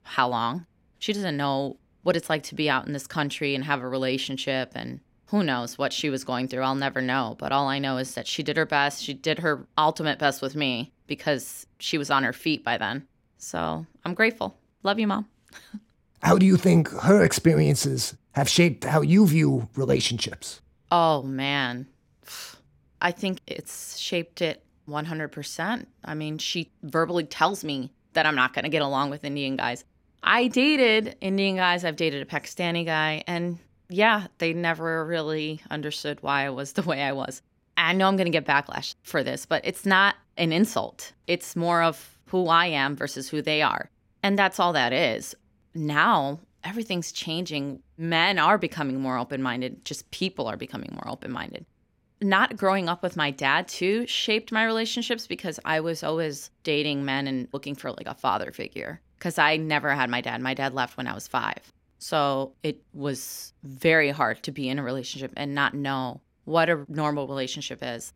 how long. She doesn't know what it's like to be out in this country and have a relationship and who knows what she was going through, I'll never know, but all I know is that she did her best. She did her ultimate best with me because she was on her feet by then. So, I'm grateful. Love you, mom. how do you think her experiences have shaped how you view relationships? Oh, man. I think it's shaped it 100%. I mean, she verbally tells me that I'm not going to get along with Indian guys. I dated Indian guys, I've dated a Pakistani guy and yeah, they never really understood why I was the way I was. I know I'm gonna get backlash for this, but it's not an insult. It's more of who I am versus who they are. And that's all that is. Now everything's changing. Men are becoming more open minded, just people are becoming more open minded. Not growing up with my dad too shaped my relationships because I was always dating men and looking for like a father figure because I never had my dad. My dad left when I was five. So, it was very hard to be in a relationship and not know what a normal relationship is,